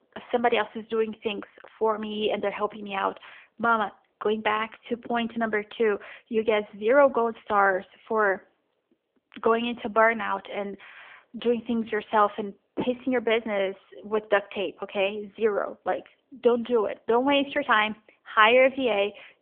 somebody else is doing things for me and they're helping me out. Mama, going back to point number two, you get zero gold stars for going into burnout and doing things yourself and pacing your business with duct tape okay zero like don't do it don't waste your time hire a va